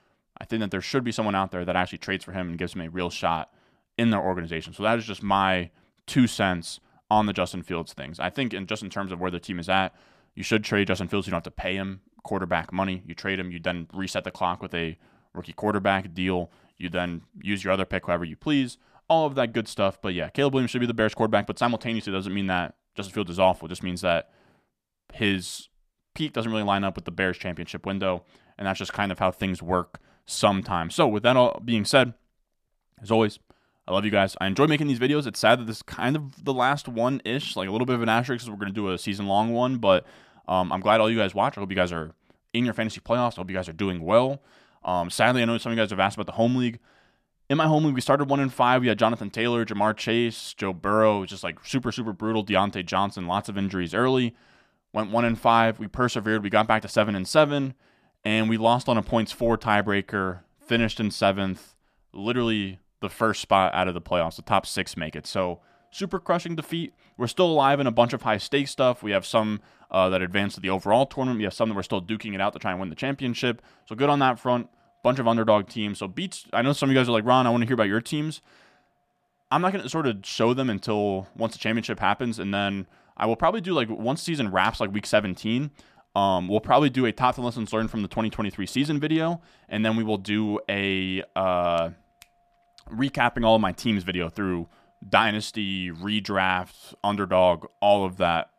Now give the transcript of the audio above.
I think that there should be someone out there that actually trades for him and gives him a real shot in their organization. So that is just my two cents on the Justin Fields things. I think in just in terms of where the team is at, you should trade Justin Fields. You don't have to pay him quarterback money. You trade him, you then reset the clock with a rookie quarterback deal. You then use your other pick however you please, all of that good stuff. But yeah, Caleb Williams should be the Bears quarterback, but simultaneously it doesn't mean that Justin Fields is awful. It just means that his peak doesn't really line up with the Bears championship window. And that's just kind of how things work sometime. So, with that all being said, as always, I love you guys. I enjoy making these videos. It's sad that this is kind of the last one-ish, like a little bit of an asterisk, because we're going to do a season-long one. But um, I'm glad all you guys watch. I hope you guys are in your fantasy playoffs. I hope you guys are doing well. Um, sadly, I know some of you guys have asked about the home league. In my home league, we started one in five. We had Jonathan Taylor, Jamar Chase, Joe Burrow, just like super, super brutal. Deontay Johnson, lots of injuries early. Went one in five. We persevered. We got back to seven and seven. And we lost on a points four tiebreaker, finished in seventh, literally the first spot out of the playoffs. The top six make it. So, super crushing defeat. We're still alive in a bunch of high stakes stuff. We have some uh, that advanced to the overall tournament. We have some that were still duking it out to try and win the championship. So, good on that front. Bunch of underdog teams. So, beats. I know some of you guys are like, Ron, I want to hear about your teams. I'm not going to sort of show them until once the championship happens. And then I will probably do like once season wraps, like week 17. Um, we'll probably do a top 10 lessons learned from the 2023 season video. And then we will do a, uh, recapping all of my team's video through dynasty, redrafts, underdog, all of that,